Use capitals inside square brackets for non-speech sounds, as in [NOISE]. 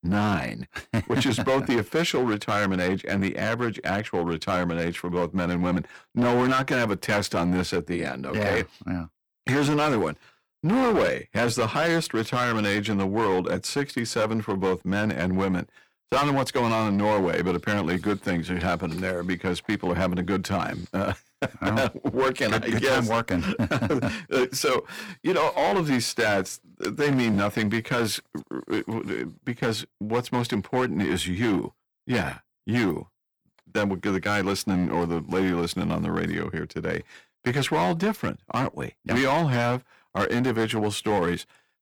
Nine, which is both the official retirement age and the average actual retirement age for both men and women. No, we're not going to have a test on this at the end. Okay. Yeah, yeah. Here's another one Norway has the highest retirement age in the world at 67 for both men and women. I don't know what's going on in Norway, but apparently, good things are happening there because people are having a good time. Uh, i'm well, [LAUGHS] working good i guess i'm working [LAUGHS] so you know all of these stats they mean nothing because because what's most important is you yeah you the guy listening or the lady listening on the radio here today because we're all different aren't we yep. we all have our individual stories